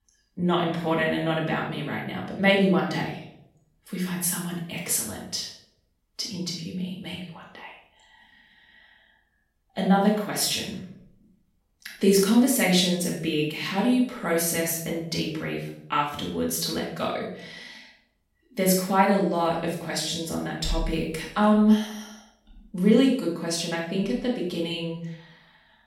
not important and not about me right now. But maybe one day, if we find someone excellent to interview me, maybe one day. Another question: These conversations are big. How do you process and debrief afterwards to let go? There's quite a lot of questions on that topic. Um, really good question. I think at the beginning,